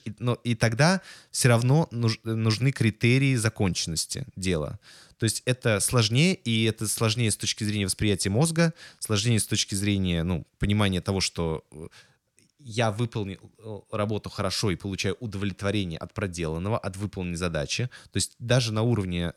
но ну, И тогда все равно нужны критерии законченности дела то есть это сложнее и это сложнее с точки зрения восприятия мозга, сложнее с точки зрения ну, понимания того, что я выполнил работу хорошо и получаю удовлетворение от проделанного, от выполненной задачи. То есть даже на уровне э,